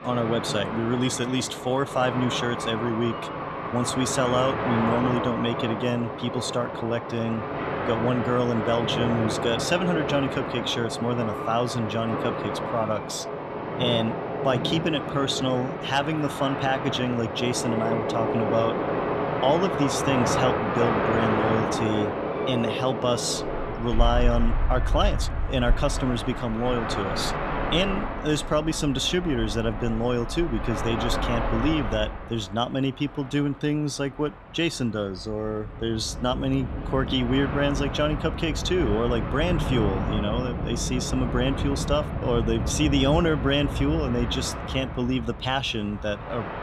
on our website. We release at least four or five new shirts every week. Once we sell out, we normally don't make it again. People start collecting. Got one girl in Belgium who's got 700 Johnny Cupcake shirts, more than a thousand Johnny Cupcakes products, and. By keeping it personal, having the fun packaging like Jason and I were talking about, all of these things help build brand loyalty and help us rely on our clients and our customers become loyal to us and there's probably some distributors that have been loyal too because they just can't believe that there's not many people doing things like what Jason does or there's not many quirky weird brands like Johnny Cupcakes too or like Brand Fuel, you know, they see some of Brand Fuel stuff or they see the owner Brand Fuel and they just can't believe the passion that are